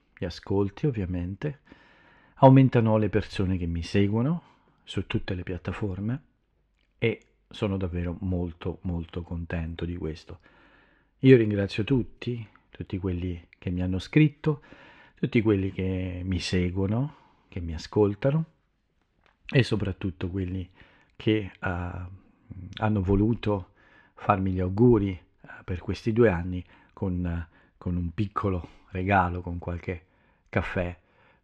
gli ascolti ovviamente, aumentano le persone che mi seguono su tutte le piattaforme e sono davvero molto molto contento di questo. Io ringrazio tutti, tutti quelli che mi hanno scritto, tutti quelli che mi seguono, che mi ascoltano e soprattutto quelli che uh, hanno voluto farmi gli auguri. Per questi due anni con, con un piccolo regalo, con qualche caffè